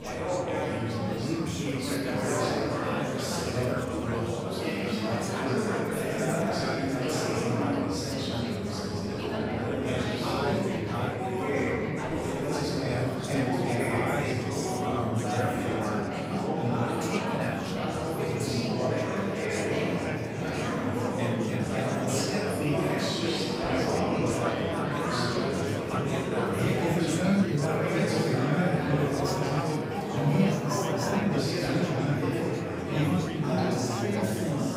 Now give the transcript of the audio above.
choices, for leadership that can say, I've got a better grip on what's coming up next than the guy prior to me or the woman prior to me. And I, I, you know, hopefully at some point, and, and, and I um, therefore uh, am going to take an action that's in the long term interests of the American people. And, and, and instead of being reactive, and Obama was like, I'm getting out of Iraq. I'm getting out of he Afghanistan. He overlearned Iraq. He overlearned Iraq. That's the problem. And he has this, this thing about the use of American force. he wants to do the same thing.